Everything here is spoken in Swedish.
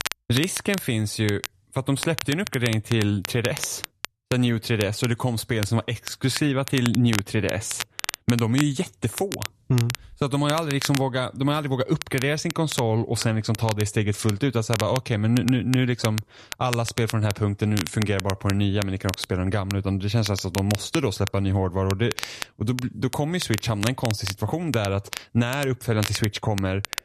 Risken finns ju, för att de släppte en uppgradering till 3DS. Till New 3DS och det kom spel som var exklusiva till New 3DS. Men de är ju jättefå. Mm. Så att de, har liksom vågat, de har ju aldrig vågat uppgradera sin konsol och sen liksom ta det steget fullt ut. Alltså bara, okay, men nu, nu, nu Okej liksom Alla spel från den här punkten nu fungerar bara på den nya men ni kan också spela den gamla. Utan det känns som alltså att de måste då släppa ny hardware. Och, det, och Då, då kommer ju Switch hamna i en konstig situation där. Att när uppföljaren till Switch kommer